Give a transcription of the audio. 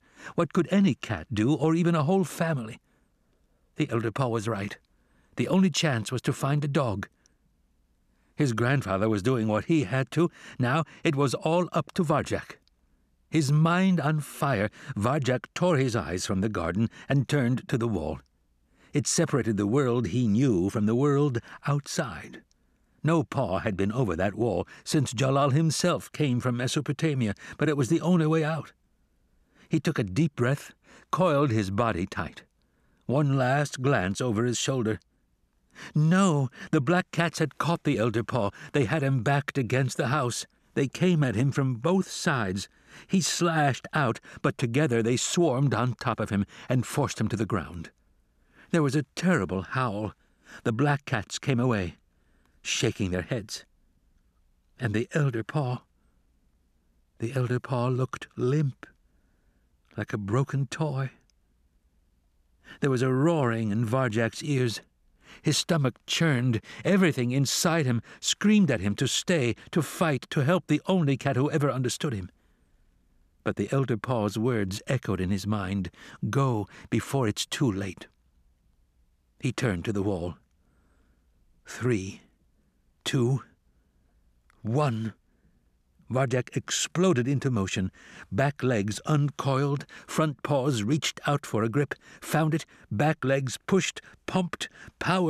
What could any cat do, or even a whole family? The elder paw was right. The only chance was to find a dog. His grandfather was doing what he had to. Now it was all up to Varjak. His mind on fire, Varjak tore his eyes from the garden and turned to the wall. It separated the world he knew from the world outside. No paw had been over that wall since Jalal himself came from Mesopotamia, but it was the only way out. He took a deep breath, coiled his body tight. One last glance over his shoulder. No, the black cats had caught the elder paw. They had him backed against the house. They came at him from both sides. He slashed out, but together they swarmed on top of him and forced him to the ground. There was a terrible howl. The black cats came away, shaking their heads. And the elder paw? The elder paw looked limp, like a broken toy. There was a roaring in Varjak's ears his stomach churned everything inside him screamed at him to stay to fight to help the only cat who ever understood him but the elder paw's words echoed in his mind go before it's too late he turned to the wall three two one Varjak exploded into motion, back legs uncoiled, front paws reached out for a grip, found it, back legs pushed, pumped,